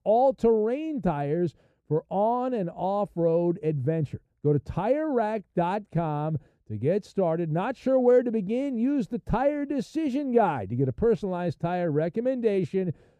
all-terrain tires for on and off-road adventure go to tirerack.com to get started not sure where to begin use the tire decision guide to get a personalized tire recommendation